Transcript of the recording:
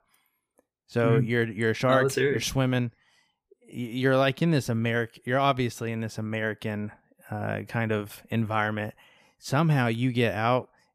So mm-hmm. you're you're a shark, you're swimming. You're like in this America You're obviously in this American uh, kind of environment. Somehow you get out